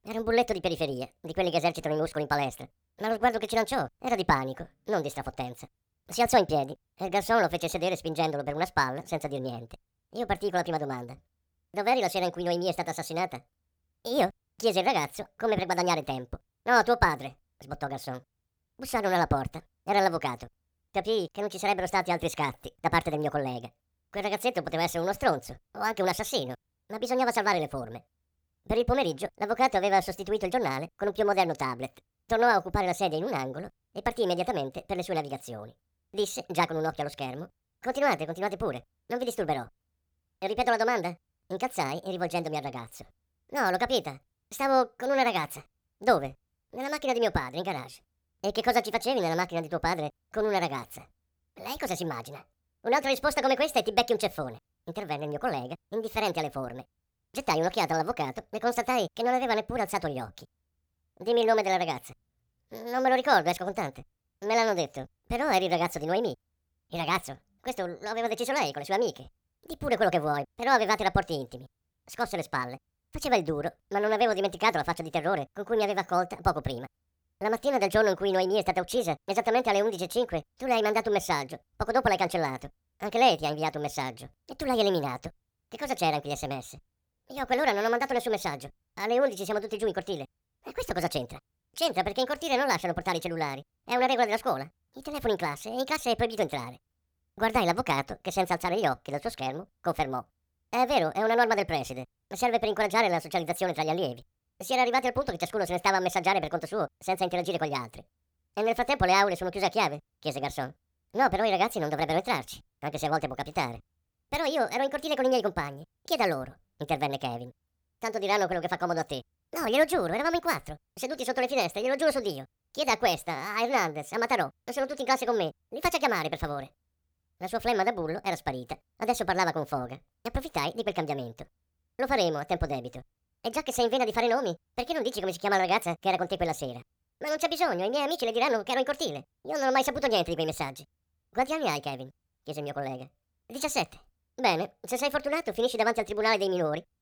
Era un bulletto di periferia, di quelli che esercitano i muscoli in palestra, ma lo sguardo che ci lanciò era di panico, non di strafottenza. Si alzò in piedi il garçon lo fece sedere spingendolo per una spalla senza dir niente. Io partii con la prima domanda: Dov'eri la sera in cui Noemi è stata assassinata? Io? chiese il ragazzo come per guadagnare tempo. No, tuo padre! sbottò garçon. Bussarono alla porta. Era l'avvocato. Capii che non ci sarebbero stati altri scatti da parte del mio collega. Quel ragazzetto poteva essere uno stronzo. O anche un assassino, ma bisognava salvare le forme. Per il pomeriggio l'avvocato aveva sostituito il giornale con un più moderno tablet. Tornò a occupare la sedia in un angolo e partì immediatamente per le sue navigazioni. Disse, già con un occhio allo schermo: Continuate, continuate pure, non vi disturberò. E ripeto la domanda? Incazzai rivolgendomi al ragazzo: No, l'ho capita. Stavo con una ragazza. Dove? Nella macchina di mio padre, in garage. E che cosa ci facevi nella macchina di tuo padre con una ragazza? Lei cosa si immagina? Un'altra risposta come questa e ti becchi un ceffone, intervenne il mio collega, indifferente alle forme. Gettai un'occhiata all'avvocato e constatai che non aveva neppure alzato gli occhi. Dimmi il nome della ragazza. Non me lo ricordo, esco contante. Me l'hanno detto, però eri il ragazzo di Noemi. Il ragazzo? Questo lo aveva deciso lei con le sue amiche. Di pure quello che vuoi, però avevate rapporti intimi. Scosse le spalle. Faceva il duro, ma non avevo dimenticato la faccia di terrore con cui mi aveva accolta poco prima. La mattina del giorno in cui Noemi è stata uccisa, esattamente alle 11.05, tu le hai mandato un messaggio. Poco dopo l'hai cancellato. Anche lei ti ha inviato un messaggio. E tu l'hai eliminato. Che cosa c'era in quegli sms? Io a quell'ora non ho mandato nessun messaggio. Alle 11 siamo tutti giù in cortile. E questo cosa c'entra? C'entra perché in cortile non lasciano portare i cellulari. È una regola della scuola. I telefoni in classe. E in classe è proibito entrare. Guardai l'avvocato che senza alzare gli occhi dal suo schermo confermò. È vero, è una norma del preside. Serve per incoraggiare la socializzazione tra gli allievi. Si era arrivati al punto che ciascuno se ne stava a messaggiare per conto suo, senza interagire con gli altri. E nel frattempo le aule sono chiuse a chiave? chiese Garçon. No, però i ragazzi non dovrebbero entrarci, anche se a volte può capitare. Però io ero in cortile con i miei compagni. Chieda a loro, intervenne Kevin. Tanto diranno quello che fa comodo a te. No, glielo giuro, eravamo in quattro, seduti sotto le finestre, glielo giuro su Dio. Chieda a questa, a Hernandez, a Matarò, sono tutti in classe con me. Li faccia chiamare, per favore. La sua flemma da bullo era sparita. Adesso parlava con foga. Approfittai di quel cambiamento. Lo faremo a tempo debito. E già che sei in vena di fare nomi, perché non dici come si chiama la ragazza che era con te quella sera? Ma non c'è bisogno, i miei amici le diranno che ero in cortile. Io non ho mai saputo niente di quei messaggi. Quanti anni hai, Kevin? chiese il mio collega. 17. Bene, se sei fortunato, finisci davanti al tribunale dei minori.